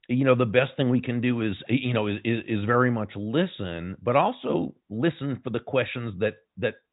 you know the best thing we can do is you know is, is very much listen but also listen for the questions that that